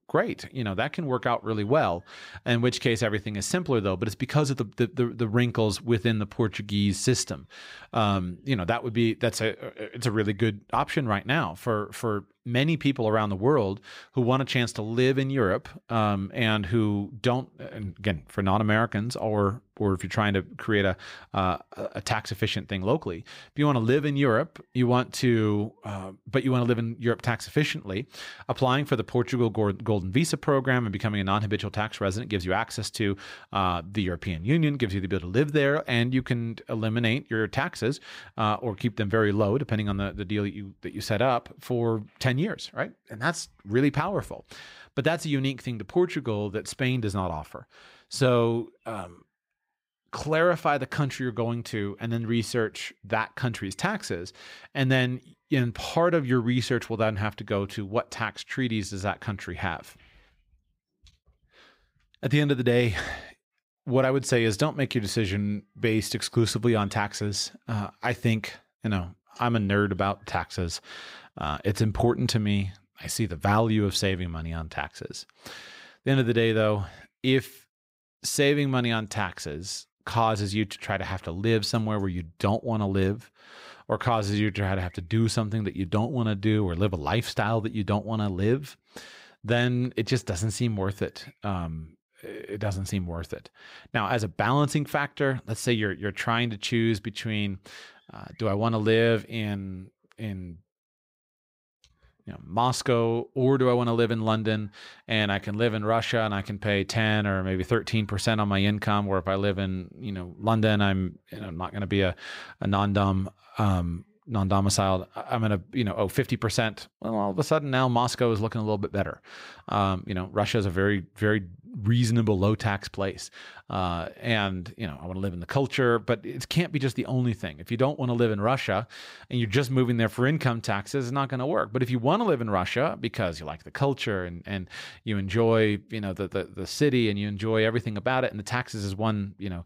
Great, you know, that can work out really well. In which case, everything is simpler, though. But it's because of the the, the wrinkles within the Portuguese system. Um, you know, that would be that's a it's a really good option right now for for many people around the world who want a chance to live in Europe um, and who don't and get again for non-americans or or if you're trying to create a, uh, a tax efficient thing locally, if you want to live in Europe, you want to, uh, but you want to live in Europe tax efficiently. Applying for the Portugal Golden Visa program and becoming a non habitual tax resident gives you access to uh, the European Union, gives you the ability to live there, and you can eliminate your taxes uh, or keep them very low depending on the the deal that you that you set up for ten years, right? And that's really powerful, but that's a unique thing to Portugal that Spain does not offer. So um, clarify the country you're going to and then research that country's taxes and then in part of your research will then have to go to what tax treaties does that country have. at the end of the day what i would say is don't make your decision based exclusively on taxes uh, i think you know i'm a nerd about taxes uh, it's important to me i see the value of saving money on taxes at the end of the day though if saving money on taxes Causes you to try to have to live somewhere where you don't want to live, or causes you to try to have to do something that you don't want to do, or live a lifestyle that you don't want to live, then it just doesn't seem worth it. Um, it doesn't seem worth it. Now, as a balancing factor, let's say you're, you're trying to choose between uh, do I want to live in, in you know, Moscow, or do I want to live in London? And I can live in Russia, and I can pay ten or maybe thirteen percent on my income. Or if I live in, you know, London, I'm you know, I'm not going to be a a non-dumb. Um, Non domiciled, I'm going to, you know, oh, 50%. Well, all of a sudden now Moscow is looking a little bit better. Um, you know, Russia is a very, very reasonable low tax place. Uh, and, you know, I want to live in the culture, but it can't be just the only thing. If you don't want to live in Russia and you're just moving there for income taxes, it's not going to work. But if you want to live in Russia because you like the culture and and you enjoy, you know, the, the, the city and you enjoy everything about it and the taxes is one, you know,